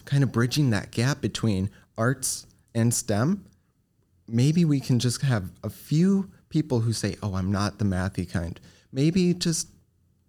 kind of bridging that gap between arts and stem maybe we can just have a few people who say oh i'm not the mathy kind maybe just